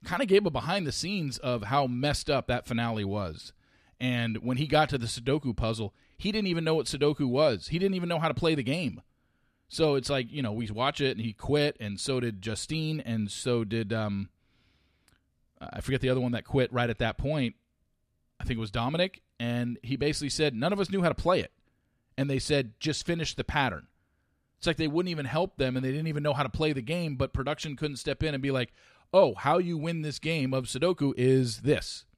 kind of gave a behind the scenes of how messed up that finale was. And when he got to the Sudoku puzzle, he didn't even know what Sudoku was, he didn't even know how to play the game. So it's like, you know, we watch it and he quit and so did Justine and so did um I forget the other one that quit right at that point. I think it was Dominic and he basically said none of us knew how to play it. And they said just finish the pattern. It's like they wouldn't even help them and they didn't even know how to play the game, but production couldn't step in and be like, "Oh, how you win this game of Sudoku is this."